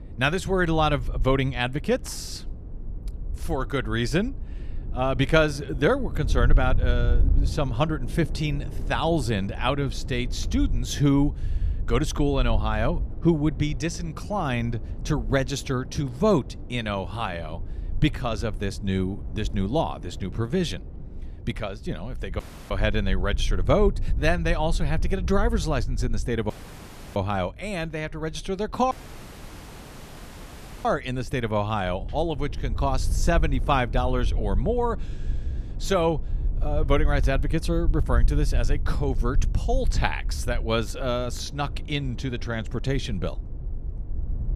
Now, this worried a lot of voting advocates for a good reason, uh, because there were concerned about uh, some 115,000 out-of-state students who go to school in Ohio who would be disinclined to register to vote in Ohio because of this new this new law, this new provision. Because, you know, if they go ahead and they register to vote, then they also have to get a driver's license in the state of Ohio and they have to register their car in the state of Ohio, all of which can cost $75 or more. So, uh, voting rights advocates are referring to this as a covert poll tax that was uh, snuck into the transportation bill.